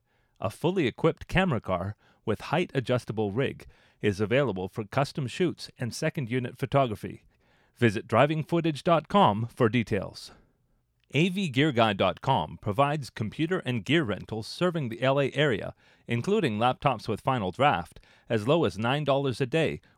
A fully equipped camera car with height adjustable rig is available for custom shoots and second unit photography. Visit drivingfootage.com for details. AVgearGuide.com provides computer and gear rentals serving the LA area, including laptops with final draft, as low as $9 a day,